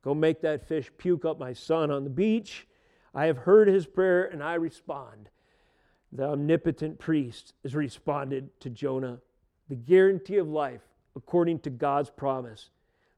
Go make that fish puke up my son on the beach. I have heard his prayer and I respond. The omnipotent priest has responded to Jonah, the guarantee of life according to God's promise.